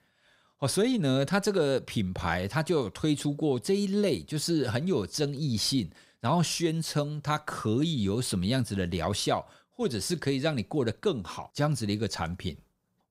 哦，所以呢，他这个品牌，他就有推出过这一类，就是很有争议性，然后宣称它可以有什么样子的疗效，或者是可以让你过得更好这样子的一个产品